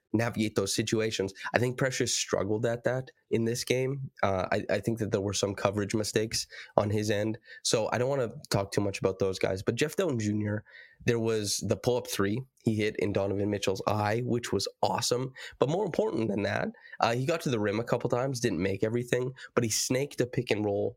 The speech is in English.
navigate those situations i think precious struggled at that in this game uh, I, I think that there were some coverage mistakes on his end so i don't want to talk too much about those guys but jeff dillon jr there was the pull up three he hit in donovan mitchell's eye which was awesome but more important than that uh, he got to the rim a couple times, didn't make everything, but he snaked a pick and roll,